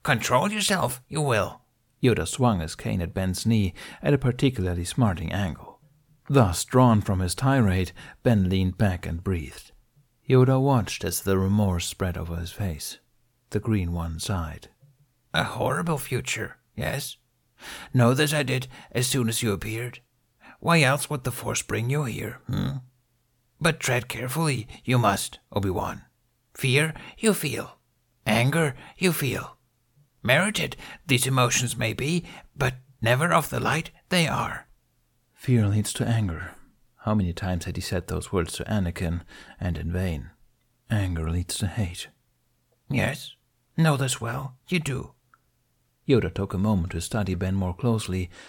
Control yourself, you will! Yoda swung his cane at Ben's knee at a particularly smarting angle. Thus drawn from his tirade, Ben leaned back and breathed. Yoda watched as the remorse spread over his face. The green one sighed. A horrible future, yes? Know this I did as soon as you appeared. Why else would the Force bring you here? Hmm? But tread carefully, you must, Obi-Wan. Fear, you feel. Anger, you feel. Merited, these emotions may be, but never of the light they are. Fear leads to anger. How many times had he said those words to Anakin, and in vain. Anger leads to hate. Yes, know this well, you do. Yoda took a moment to study Ben more closely,